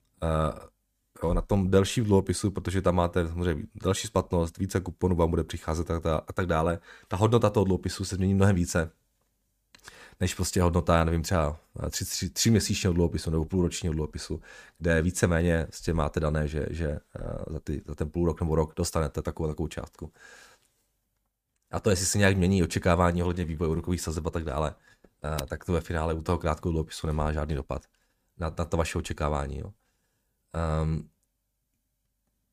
uh, jo, na tom delším dluhopisu, protože tam máte samozřejmě delší splatnost, více kuponů vám bude přicházet a tak dále. Ta hodnota toho dluhopisu se změní mnohem více. Než prostě hodnota, já nevím, třeba tři, tři měsíčního dluhopisu nebo půlročního dluhopisu, kde víceméně máte dané, že, že za, ty, za ten půl rok nebo rok dostanete takovou takovou částku. A to, jestli se nějak mění očekávání hodně vývoje úrokových sazeb a tak dále, tak to ve finále u toho krátkého dluhopisu nemá žádný dopad na, na to vaše očekávání. Jo. Um,